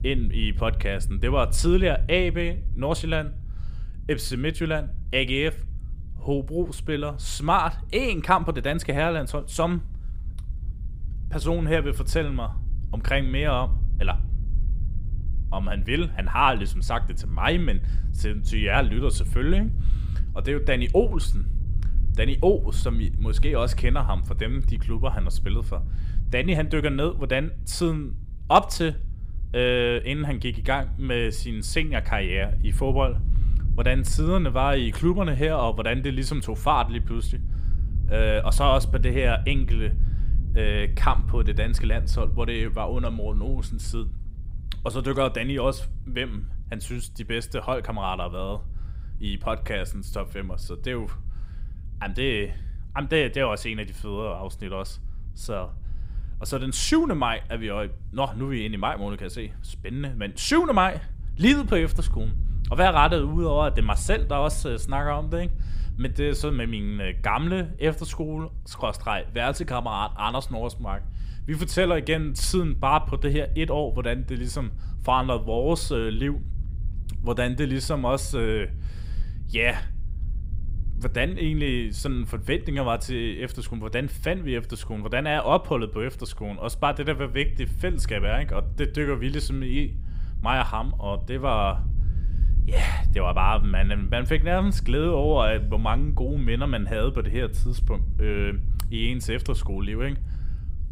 ind i podcasten. Det var tidligere AB, Nordsjælland, FC Midtjylland, AGF, Hobro spiller, smart, en kamp på det danske herreland, som personen her vil fortælle mig omkring mere om, eller om han vil. Han har ligesom sagt det til mig, men til jer lytter selvfølgelig. Og det er jo Danny Olsen, Danny O, som I måske også kender ham fra dem, de klubber, han har spillet for. Danny, han dykker ned, hvordan tiden op til, øh, inden han gik i gang med sin seniorkarriere i fodbold, hvordan tiderne var i klubberne her, og hvordan det ligesom tog fart lige pludselig. Øh, og så også på det her enkelte øh, kamp på det danske landshold, hvor det var under Morten Olsens tid. Og så dykker Danny også, hvem han synes, de bedste holdkammerater har været i podcastens top 5. Så det er jo Jamen, det, jamen det, det er jo også en af de federe afsnit også. Så. Og så den 7. maj er vi jo... Nå, nu er vi inde i maj måned, kan jeg se. Spændende. Men 7. maj, livet på efterskolen. Og hvad er rettet ud over, at det er mig selv, der også uh, snakker om det, ikke? Men det er så med min uh, gamle efterskole-værelsekammerat, Anders Nordsmark. Vi fortæller igen tiden bare på det her et år, hvordan det ligesom forandrede vores uh, liv. Hvordan det ligesom også... Ja... Uh, yeah, hvordan egentlig sådan forventninger var til efterskolen, hvordan fandt vi efterskolen, hvordan er opholdet på efterskolen, Og også bare det der, hvad vigtigt fællesskab er, ikke? og det dykker vi ligesom i, mig og ham, og det var, ja, det var bare, man, man fik næsten glæde over, at hvor mange gode minder man havde på det her tidspunkt, øh, i ens efterskoleliv, ikke?